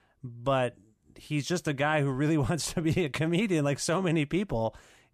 but he's just a guy who really wants to be a comedian, like so many people.